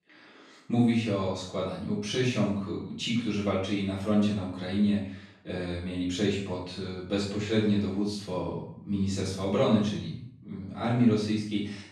Mówi się o składaniu przysiąg. Ci, którzy walczyli na froncie na Ukrainie, mieli przejść pod bezpośrednie dowództwo Ministerstwa Obrony, czyli Armii Rosyjskiej.